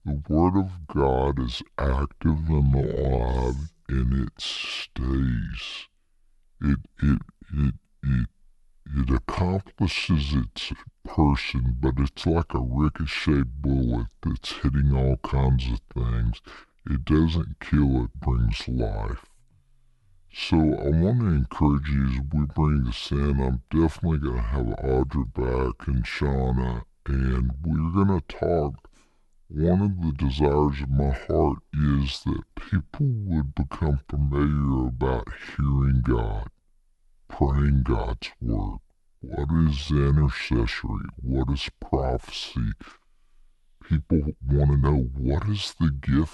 The word of God is active and alive and it stays. It it it it it accomplishes its person, but it's like a ricochet bullet that's hitting all kinds of things. It doesn't kill, it brings life. So I want to encourage you as we bring this in. I'm definitely gonna have Audra back and Shauna and we're gonna talk. One of the desires of my heart is that people would become familiar about hearing God, praying God's word. What is intercessory? What is prophecy? People want to know what is the